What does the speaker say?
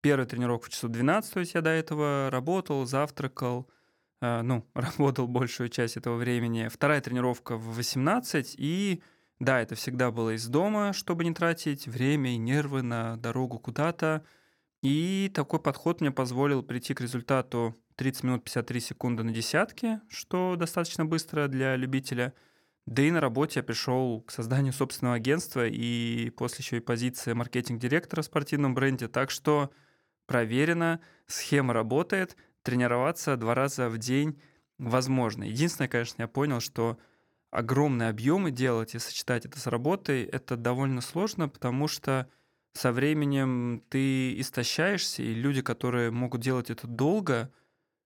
первый тренировка в часу 12, то есть я до этого работал, завтракал, ну, работал большую часть этого времени. Вторая тренировка в 18, и да, это всегда было из дома, чтобы не тратить время и нервы на дорогу куда-то. И такой подход мне позволил прийти к результату 30 минут 53 секунды на десятки, что достаточно быстро для любителя. Да и на работе я пришел к созданию собственного агентства и после еще и позиции маркетинг-директора в спортивном бренде. Так что проверено, схема работает, тренироваться два раза в день возможно. Единственное, конечно, я понял, что огромные объемы делать и сочетать это с работой, это довольно сложно, потому что со временем ты истощаешься, и люди, которые могут делать это долго,